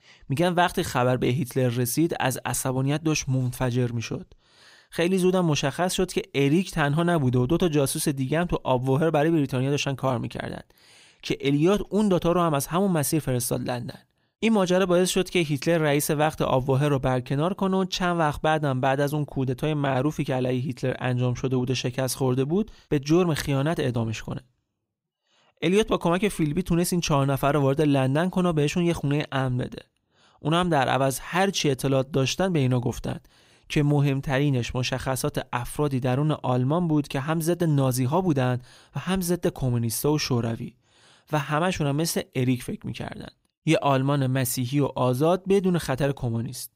میگن وقتی خبر به هیتلر رسید از عصبانیت داشت منفجر میشد خیلی زودم مشخص شد که اریک تنها نبوده و دو تا جاسوس دیگه هم تو آبوهر برای بریتانیا داشتن کار میکردند که الیات اون داتا رو هم از همون مسیر فرستاد لندن این ماجرا باعث شد که هیتلر رئیس وقت آبواهه رو برکنار کنه و چند وقت بعدم بعد از اون کودتای معروفی که علیه هیتلر انجام شده بود و شکست خورده بود به جرم خیانت اعدامش کنه. الیوت با کمک فیلبی تونست این چهار نفر رو وارد لندن کنه و بهشون یه خونه امن بده. هم در عوض هر چی اطلاعات داشتن به اینا گفتن که مهمترینش مشخصات افرادی درون آلمان بود که هم ضد نازیها بودند و هم ضد و شوروی و همه‌شون هم مثل اریک فکر می‌کردن. یه آلمان مسیحی و آزاد بدون خطر کمونیست.